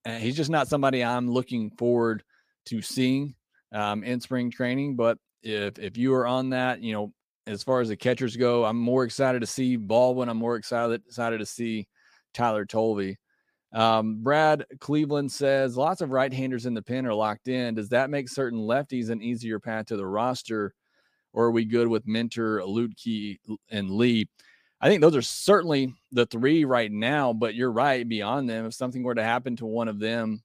He's just not somebody I'm looking forward to seeing um, in spring training. But if if you are on that, you know, as far as the catchers go, I'm more excited to see Baldwin. I'm more excited excited to see. Tyler Tolvey. Um, Brad Cleveland says lots of right handers in the pen are locked in. Does that make certain lefties an easier path to the roster? Or are we good with Minter, key and Lee? I think those are certainly the three right now, but you're right. Beyond them, if something were to happen to one of them,